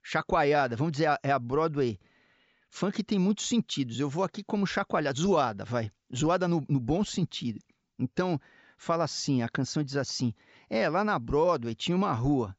chacoalhada, vamos dizer, é a Broadway. Funk tem muitos sentidos, eu vou aqui como chacoalhada, zoada, vai, zoada no, no bom sentido. Então, fala assim, a canção diz assim, é, lá na Broadway tinha uma rua,